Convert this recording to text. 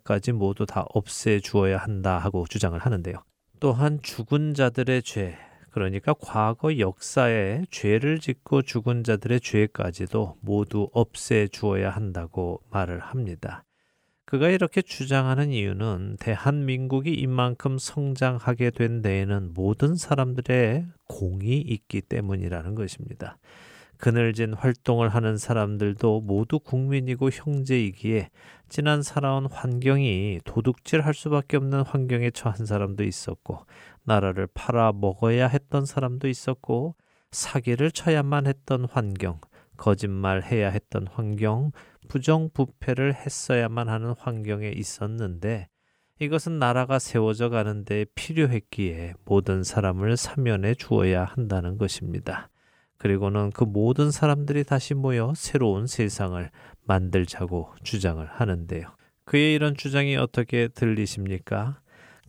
모두 다 없애 주어야 한다 하고 주장을 하는데요. 또한 죽은 자들의 죄, 그러니까 과거 역사에 죄를 짓고 죽은 자들의 죄까지도 모두 없애 주어야 한다고 말을 합니다. 그가 이렇게 주장하는 이유는 대한민국이 이만큼 성장하게 된 데에는 모든 사람들의 공이 있기 때문이라는 것입니다. 그늘진 활동을 하는 사람들도 모두 국민이고 형제이기에, 지난 살아온 환경이 도둑질 할 수밖에 없는 환경에 처한 사람도 있었고, 나라를 팔아 먹어야 했던 사람도 있었고, 사기를 쳐야만 했던 환경, 거짓말 해야 했던 환경, 부정부패를 했어야만 하는 환경에 있었는데, 이것은 나라가 세워져 가는데 필요했기에 모든 사람을 사면해 주어야 한다는 것입니다. 그리고는 그 모든 사람들이 다시 모여 새로운 세상을 만들자고 주장을 하는데요. 그의 이런 주장이 어떻게 들리십니까?